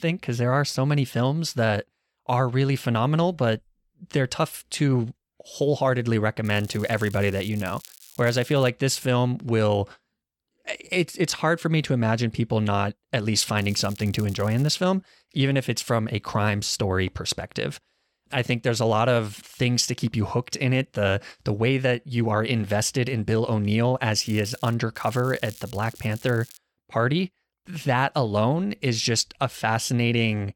think, because there are so many films that are really phenomenal, but they're tough to wholeheartedly recommend to everybody that you know. Whereas I feel like this film will it's it's hard for me to imagine people not at least finding something to enjoy in this film, even if it's from a crime story perspective. I think there's a lot of things to keep you hooked in it. the The way that you are invested in Bill O'Neill as he is undercover at the Black Panther party, that alone is just a fascinating